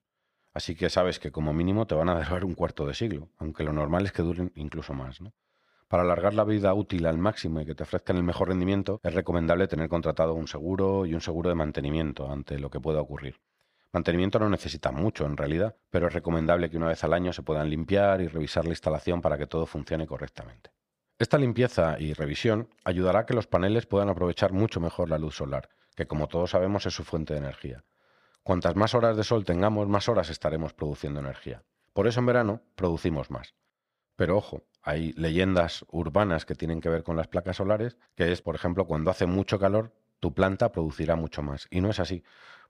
Así que sabes que como mínimo te van a durar un cuarto de siglo, aunque lo normal es que duren incluso más. ¿no? Para alargar la vida útil al máximo y que te ofrezcan el mejor rendimiento, es recomendable tener contratado un seguro y un seguro de mantenimiento ante lo que pueda ocurrir. Mantenimiento no necesita mucho en realidad, pero es recomendable que una vez al año se puedan limpiar y revisar la instalación para que todo funcione correctamente. Esta limpieza y revisión ayudará a que los paneles puedan aprovechar mucho mejor la luz solar, que como todos sabemos es su fuente de energía. Cuantas más horas de sol tengamos, más horas estaremos produciendo energía. Por eso en verano producimos más. Pero ojo, hay leyendas urbanas que tienen que ver con las placas solares, que es, por ejemplo, cuando hace mucho calor, tu planta producirá mucho más. Y no es así,